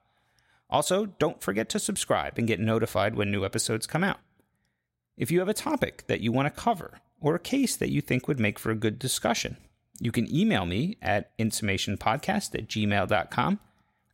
Also, don't forget to subscribe and get notified when new episodes come out. If you have a topic that you want to cover, or a case that you think would make for a good discussion. You can email me at insummationpodcast at gmail.com.